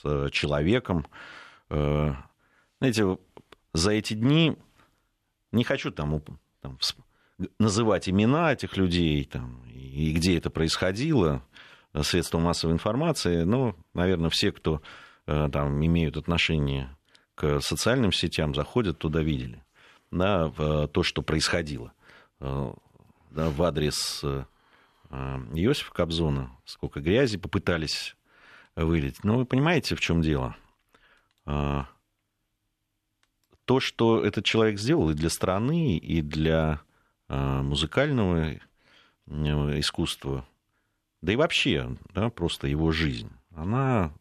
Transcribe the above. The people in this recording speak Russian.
человеком. Знаете, за эти дни не хочу тому называть имена этих людей там, и где это происходило средством массовой информации, ну, наверное, все, кто там имеют отношение к социальным сетям, заходят, туда видели, да, то, что происходило да, в адрес Иосифа Кобзона, сколько грязи попытались вылить. Ну, вы понимаете, в чем дело? То, что этот человек сделал и для страны, и для Музыкального искусства, да и вообще, да, просто его жизнь, она